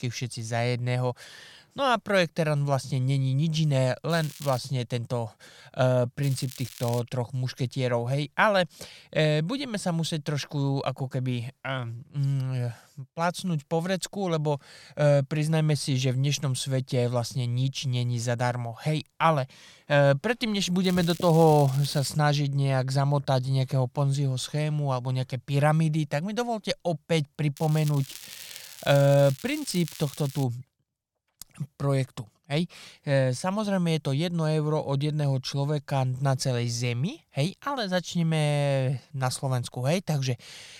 všetci za jedného. No a projekt ten vlastne není nič iné, len vlastne tento uh, princíp týchto troch mušketierov. Hej, ale uh, budeme sa musieť trošku ako keby uh, um, plácnuť po vrecku, lebo uh, priznajme si, že v dnešnom svete vlastne nič není zadarmo. Hej, ale uh, predtým, než budeme do toho sa snažiť nejak zamotať nejakého Ponziho schému alebo nejaké pyramidy, tak mi dovolte opäť pripomenúť uh, princíp tohto tu. Projektu. Hej, samozrejme je to 1 euro od jedného človeka na celej zemi, hej, ale začneme na Slovensku, hej, takže